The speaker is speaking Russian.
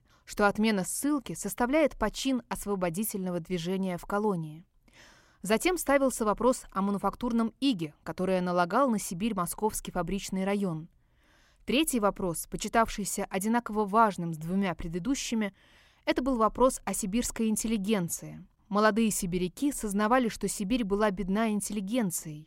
что отмена ссылки составляет почин освободительного движения в колонии. Затем ставился вопрос о мануфактурном Иге, которое налагал на Сибирь московский фабричный район. Третий вопрос, почитавшийся одинаково важным с двумя предыдущими, это был вопрос о сибирской интеллигенции, Молодые сибиряки сознавали, что Сибирь была бедна интеллигенцией.